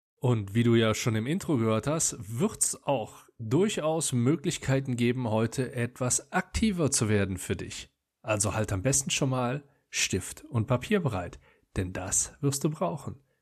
Und wie du ja schon im Intro gehört hast, wird es auch durchaus Möglichkeiten geben, heute etwas aktiver zu werden für dich. Also halt am besten schon mal Stift und Papier bereit. Denn das wirst du brauchen.